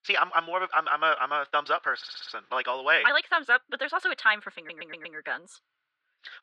See, I'm I'm more of a I'm, I'm a I'm a thumbs up person, like all the way. I like thumbs up, but there's also a time for finger guns.